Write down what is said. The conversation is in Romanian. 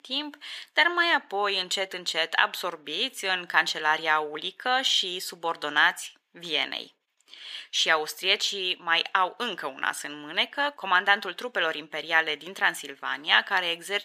timp, dar mai apoi încet, încet absorbiți în cancelaria aulică și subordonați Vienei. Și austriecii mai au încă un as în mânecă, comandantul trupelor imperiale din Transilvania, care